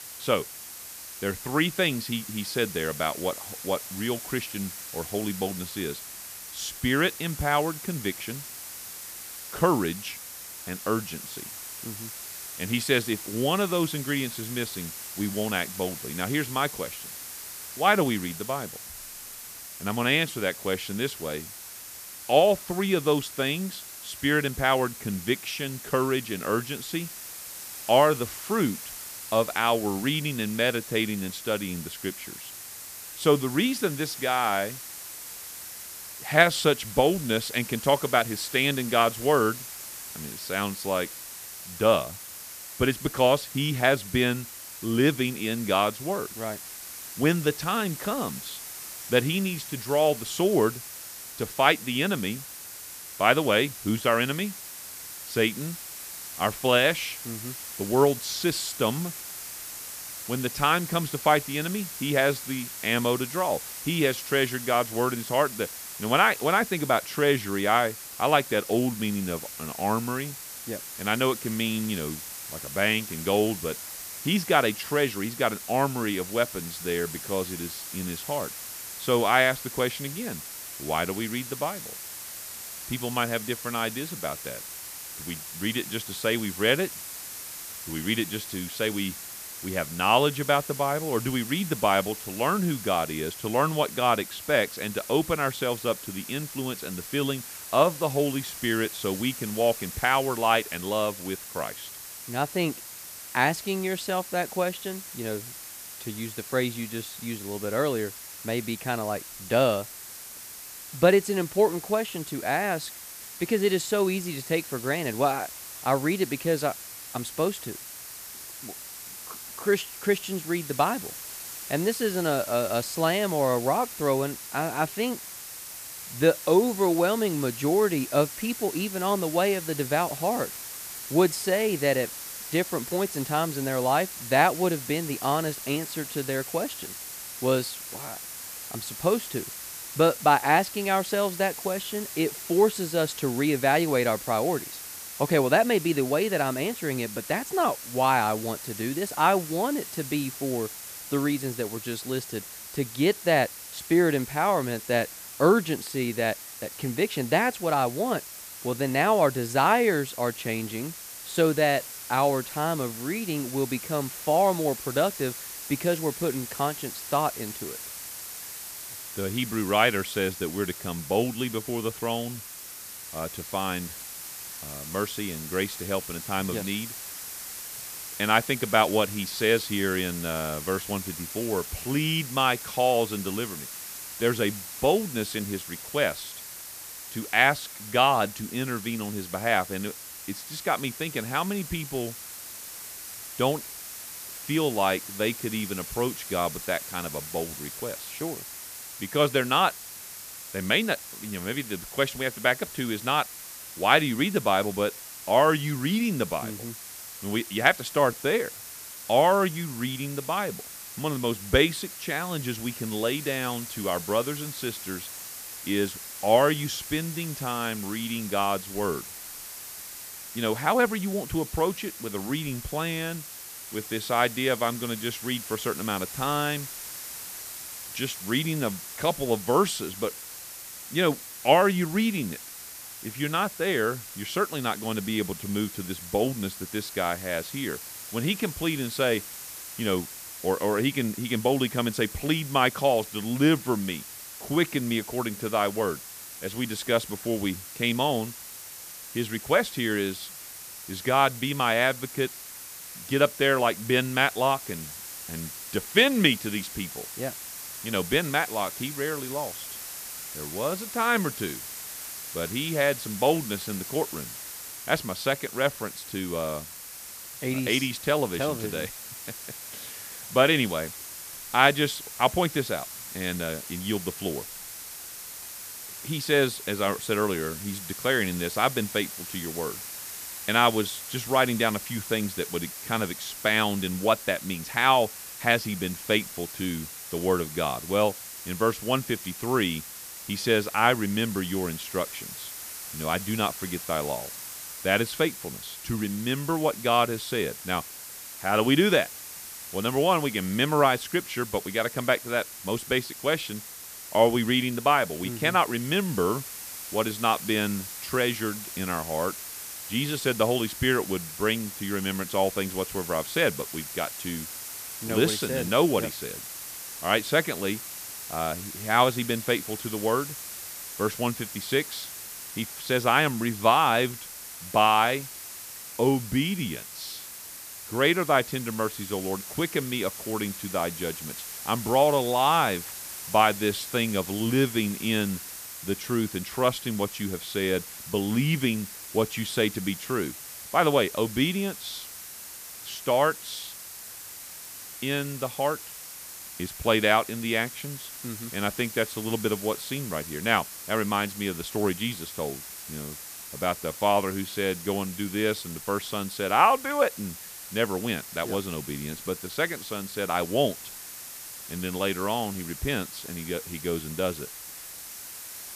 So, there are three things he, he said there about what, what real Christian or holy boldness is spirit empowered conviction, courage, and urgency. Mm-hmm. And he says if one of those ingredients is missing, we won't act boldly. Now, here's my question Why do we read the Bible? And I'm going to answer that question this way. All three of those things spirit empowered, conviction, courage, and urgency are the fruit of our reading and meditating and studying the scriptures. So the reason this guy has such boldness and can talk about his stand in God's word I mean, it sounds like duh, but it's because he has been living in God's word. Right. When the time comes, that he needs to draw the sword to fight the enemy. By the way, who's our enemy? Satan, our flesh, mm-hmm. the world system. When the time comes to fight the enemy, he has the ammo to draw. He has treasured God's word in his heart. You know, when I when I think about treasury, I I like that old meaning of an armory. Yeah, and I know it can mean you know like a bank and gold, but he's got a treasury. He's got an armory of weapons there because it is in his heart. So I ask the question again: Why do we read the Bible? People might have different ideas about that. Do we read it just to say we've read it? Do we read it just to say we we have knowledge about the Bible, or do we read the Bible to learn who God is, to learn what God expects, and to open ourselves up to the influence and the feeling of the Holy Spirit, so we can walk in power, light, and love with Christ? And I think asking yourself that question—you know—to use the phrase you just used a little bit earlier. Maybe kind of like duh, but it's an important question to ask because it is so easy to take for granted. Why well, I, I read it because I, I'm supposed to. Christ, Christians read the Bible, and this isn't a, a, a slam or a rock throwing. I, I think the overwhelming majority of people, even on the way of the devout heart, would say that at different points and times in their life, that would have been the honest answer to their question was why. Well, I'm supposed to. But by asking ourselves that question, it forces us to reevaluate our priorities. Okay, well, that may be the way that I'm answering it, but that's not why I want to do this. I want it to be for the reasons that were just listed to get that spirit empowerment, that urgency, that that conviction, that's what I want. Well then now our desires are changing so that our time of reading will become far more productive because we're putting conscience thought into it. The Hebrew writer says that we're to come boldly before the throne uh, to find uh, mercy and grace to help in a time of yes. need. And I think about what he says here in uh, verse 154 Plead my cause and deliver me. There's a boldness in his request to ask God to intervene on his behalf. And it's just got me thinking how many people don't feel like they could even approach God with that kind of a bold request? Sure. Because they're not, they may not, you know, maybe the question we have to back up to is not why do you read the Bible, but are you reading the Bible? Mm-hmm. I mean, we, you have to start there. Are you reading the Bible? One of the most basic challenges we can lay down to our brothers and sisters is are you spending time reading God's Word? You know, however you want to approach it with a reading plan, with this idea of I'm going to just read for a certain amount of time. Just reading a couple of verses, but you know, are you reading it? If you're not there, you're certainly not going to be able to move to this boldness that this guy has here. When he can plead and say, you know, or, or he can he can boldly come and say, Plead my cause, deliver me, quicken me according to thy word. As we discussed before we came on, his request here is is God, be my advocate, get up there like Ben Matlock and and defend me to these people. Yeah you know ben matlock he rarely lost there was a time or two but he had some boldness in the courtroom that's my second reference to uh 80s, uh, 80s television, television today but anyway i just i'll point this out and, uh, and yield the floor he says as i said earlier he's declaring in this i've been faithful to your word and i was just writing down a few things that would kind of expound in what that means how has he been faithful to the word of God. Well, in verse one fifty three, he says, "I remember your instructions. You know, I do not forget thy law." That is faithfulness to remember what God has said. Now, how do we do that? Well, number one, we can memorize Scripture, but we got to come back to that most basic question: Are we reading the Bible? We mm-hmm. cannot remember what has not been treasured in our heart. Jesus said, "The Holy Spirit would bring to your remembrance all things whatsoever I've said," but we've got to listen and know what He listen, said. All right. Secondly, uh, how has he been faithful to the word? Verse one fifty six. He says, "I am revived by obedience. Greater thy tender mercies, O Lord, quicken me according to thy judgments. I'm brought alive by this thing of living in the truth and trusting what you have said, believing what you say to be true." By the way, obedience starts in the heart. Is played out in the actions, mm-hmm. and I think that's a little bit of what's seen right here. Now that reminds me of the story Jesus told, you know, about the father who said, "Go and do this," and the first son said, "I'll do it," and never went. That yep. wasn't obedience. But the second son said, "I won't," and then later on he repents and he he goes and does it.